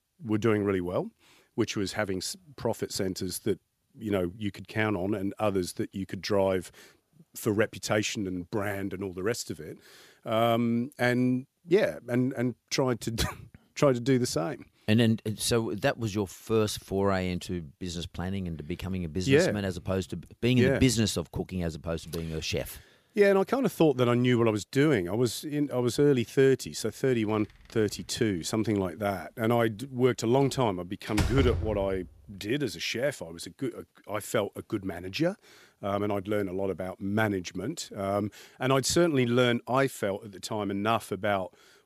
were doing really well which was having profit centers that you know you could count on and others that you could drive for reputation and brand and all the rest of it um and yeah and and tried to try to do the same and, and, and so that was your first foray into business planning and to becoming a businessman yeah. as opposed to being in yeah. the business of cooking as opposed to being a chef yeah and i kind of thought that i knew what i was doing i was in i was early 30s 30, so 31 32 something like that and i worked a long time i'd become good at what i did as a chef, I was a good. I felt a good manager, um, and I'd learned a lot about management. Um, and I'd certainly learn. I felt at the time enough about